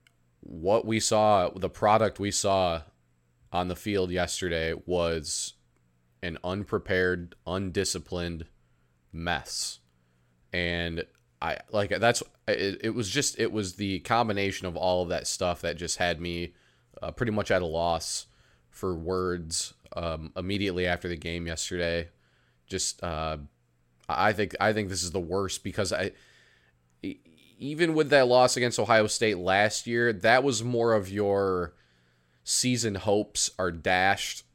what we saw the product we saw on the field yesterday was an unprepared undisciplined mess and i like that's it, it was just it was the combination of all of that stuff that just had me uh, pretty much at a loss for words um, immediately after the game yesterday just uh, i think i think this is the worst because i even with that loss against Ohio State last year, that was more of your season hopes are dashed